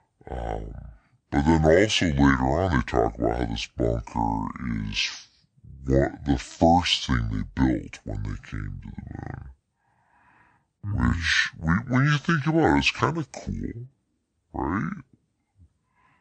um, but then also later on they talk about how this bunker is one, the first thing they built when they came to the moon mm-hmm. which we, when you think about it is kind of cool right